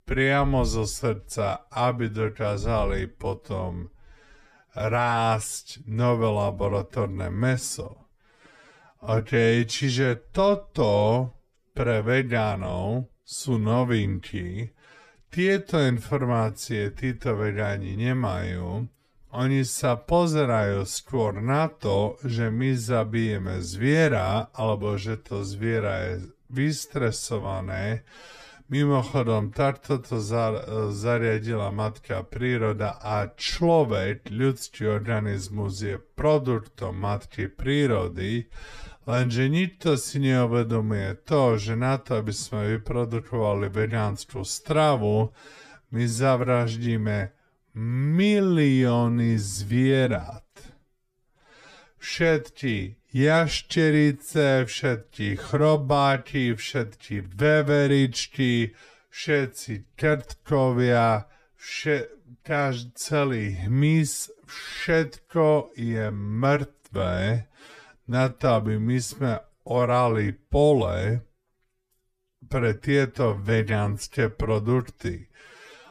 priamo zo srdca, aby dokázali potom rásť nové laboratórne meso. Okay, čiže toto pre vegánov sú novinky. Tieto informácie títo vegáni nemajú. Oni sa pozerajú skôr na to, že my zabijeme zviera, alebo že to zviera je vystresované. Mimochodom, takto to za- zariadila matka príroda a človek, ľudský organizmus je produktom matky prírody, lenže nikto si neuvedomuje to, že na to, aby sme vyprodukovali vegánskú stravu, my zavraždíme milióny zvierat všetky jašterice, všetci chrobáti, všetci veveričti, všetci krtkovia všetka, celý hmyz, všetko je mŕtve na to, aby my sme orali pole pre tieto vedanské produkty.